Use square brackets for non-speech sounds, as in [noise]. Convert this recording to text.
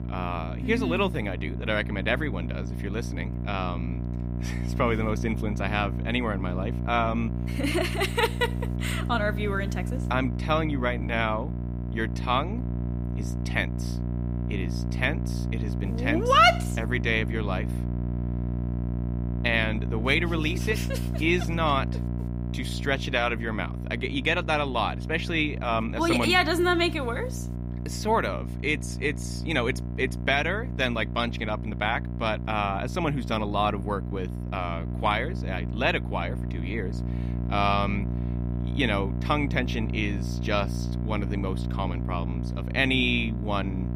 mm. Here's a little thing I do that I recommend everyone does if you're listening. Um, it's probably the most influence I have anywhere in my life. Um, [laughs] On our viewer in Texas, I'm telling you right now, your tongue is tense. It is tense. It has been tense. What? Every day of your life, and the way to release it [laughs] is not to stretch it out of your mouth. I get you get that a lot, especially um, as well, someone... yeah. Doesn't that make it worse? Sort of. It's it's you know it's it's better than like bunching it up in the back. But uh, as someone who's done a lot of work with uh, choirs, I led a choir for two years. Um, you know, tongue tension is just one of the most common problems of anyone